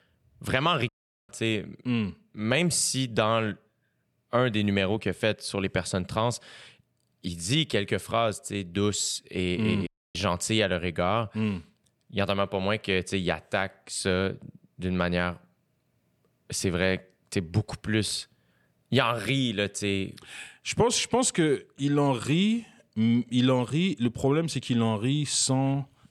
Vraiment rigolant. Mm. Même si dans un des numéros qu'il fait sur les personnes trans, il dit quelques phrases douces et, mm. et, et gentilles à leur égard. Mm. Il n'entend pas moins qu'il attaque ça d'une manière. C'est vrai, tu beaucoup plus. Il en rit, là, tu sais. Je pense je pense que il en rit il en rit le problème c'est qu'il en rit